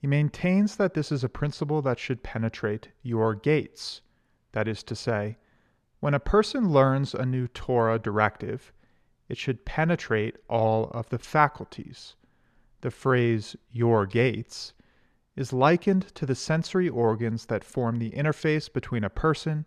he maintains that this is a principle that should penetrate your gates. That is to say, when a person learns a new Torah directive, it should penetrate all of the faculties. The phrase, your gates, is likened to the sensory organs that form the interface between a person